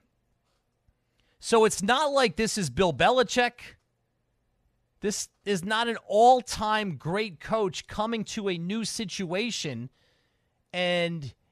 So it's not like this is Bill Belichick. This is not an all time great coach coming to a new situation. And